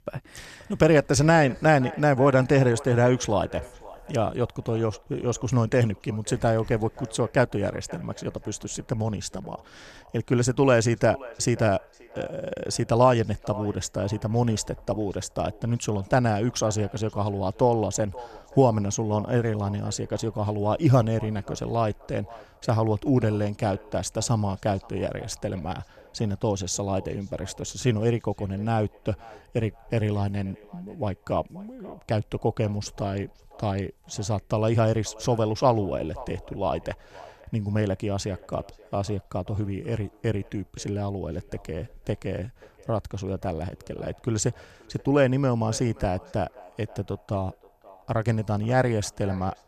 No periaatteessa näin, näin, näin voidaan tehdä, jos tehdään yksi laite. Ja jotkut on joskus noin tehnytkin, mutta sitä ei oikein voi kutsua käyttöjärjestelmäksi, jota pystyisi sitten monistamaan. Eli kyllä se tulee siitä, siitä, siitä, siitä laajennettavuudesta ja siitä monistettavuudesta, että nyt sulla on tänään yksi asiakas, joka haluaa sen Huomenna sulla on erilainen asiakas, joka haluaa ihan erinäköisen laitteen. Sä haluat uudelleen käyttää sitä samaa käyttöjärjestelmää siinä toisessa laiteympäristössä. Siinä on erikokoinen näyttö, eri, erilainen vaikka käyttökokemus tai tai se saattaa olla ihan eri sovellusalueille tehty laite, niin kuin meilläkin asiakkaat, asiakkaat on hyvin eri, erityyppisille alueille tekee, tekee ratkaisuja tällä hetkellä. Et kyllä se, se tulee nimenomaan siitä, että, että tota rakennetaan järjestelmä,